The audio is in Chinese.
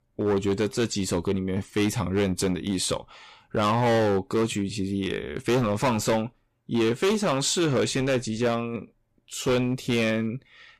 我觉得这几首歌里面非常认真的一首，然后歌曲其实也非常的放松，也非常适合现在即将春天